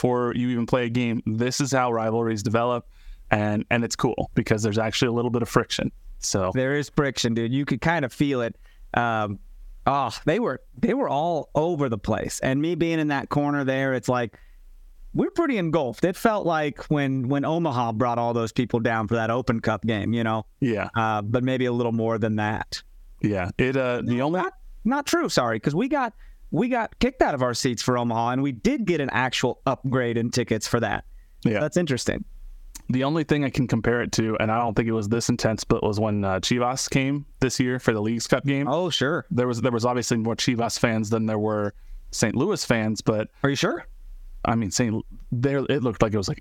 you even play a game. This is how rivalries develop and and it's cool because there's actually a little bit of friction. So there is friction, dude. You could kind of feel it. Um, oh, they were they were all over the place. And me being in that corner there, it's like we're pretty engulfed. It felt like when, when Omaha brought all those people down for that Open Cup game, you know. Yeah. Uh, but maybe a little more than that. Yeah. It. Uh, the only. Not, not true. Sorry, because we got we got kicked out of our seats for Omaha, and we did get an actual upgrade in tickets for that. Yeah. So that's interesting. The only thing I can compare it to, and I don't think it was this intense, but it was when uh, Chivas came this year for the League's Cup game. Oh, sure. There was there was obviously more Chivas fans than there were St. Louis fans, but are you sure? I mean, there. It looked like it was